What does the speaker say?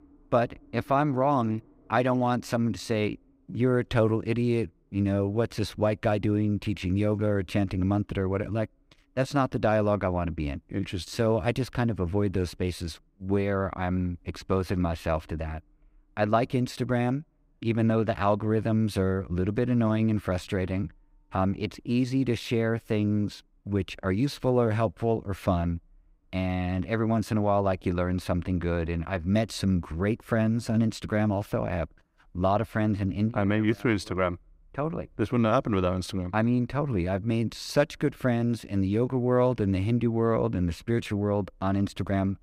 But if I'm wrong, I don't want someone to say, You're a total idiot, you know, what's this white guy doing teaching yoga or chanting a mantra or whatever like that's not the dialogue I want to be in. So I just kind of avoid those spaces where I'm exposing myself to that. I like Instagram, even though the algorithms are a little bit annoying and frustrating. Um, it's easy to share things which are useful or helpful or fun, and every once in a while, like you learn something good. And I've met some great friends on Instagram. Also, I have a lot of friends in India. I Instagram. made you through Instagram. Totally. This wouldn't have happened without Instagram. I mean, totally. I've made such good friends in the yoga world, in the Hindu world, in the spiritual world on Instagram.